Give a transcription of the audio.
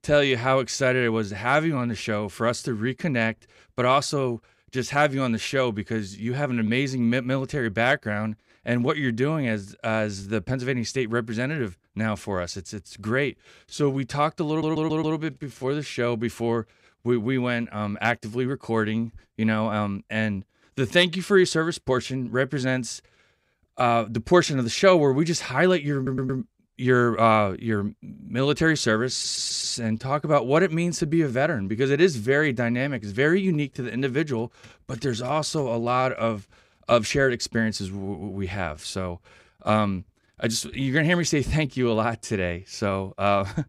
tell you how excited i was to have you on the show for us to reconnect but also just have you on the show because you have an amazing military background and what you're doing as as the pennsylvania state representative now for us. It's, it's great. So we talked a little bit before the show, before we, we went, um, actively recording, you know, um, and the thank you for your service portion represents, uh, the portion of the show where we just highlight your, your, uh, your military service and talk about what it means to be a veteran because it is very dynamic. It's very unique to the individual, but there's also a lot of, of shared experiences we have. So, um, I just you're going to hear me say thank you a lot today. So